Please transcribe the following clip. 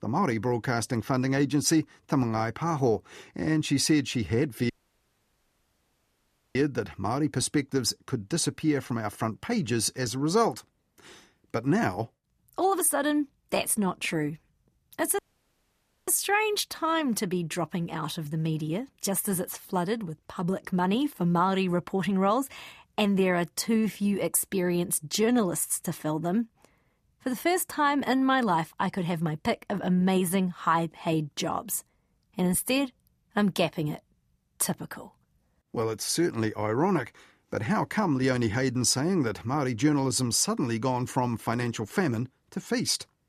the Māori broadcasting funding agency, Tamangai Paho. And she said she had feared that Māori perspectives could disappear from our front pages as a result. But now, all of a sudden, that's not true. It's a strange time to be dropping out of the media, just as it's flooded with public money for Māori reporting roles, and there are too few experienced journalists to fill them. For the first time in my life, I could have my pick of amazing high paid jobs, and instead, I'm gapping it. Typical. Well, it's certainly ironic, but how come Leonie Hayden's saying that Māori journalism's suddenly gone from financial famine to feast?